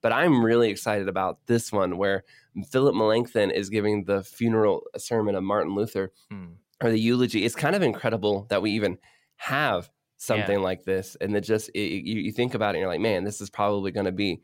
But I'm really excited about this one, where Philip Melanchthon is giving the funeral sermon of Martin Luther, hmm. or the eulogy. It's kind of incredible that we even have. Something yeah. like this, and it just it, you, you think about it, and you're like, man, this is probably going to be